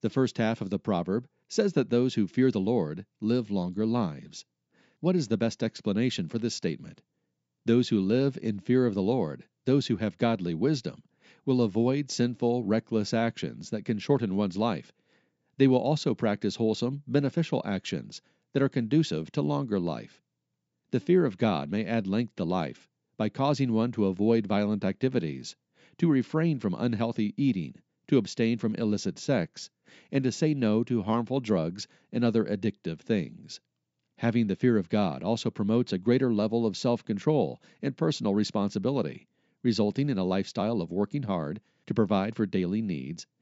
The first half of the proverb says that those who fear the Lord live longer lives. What is the best explanation for this statement? Those who live in fear of the Lord, those who have godly wisdom, will avoid sinful, reckless actions that can shorten one's life. They will also practice wholesome, beneficial actions that are conducive to longer life. The fear of God may add length to life by causing one to avoid violent activities, to refrain from unhealthy eating, to abstain from illicit sex, and to say no to harmful drugs and other addictive things. Having the fear of God also promotes a greater level of self-control and personal responsibility, resulting in a lifestyle of working hard to provide for daily needs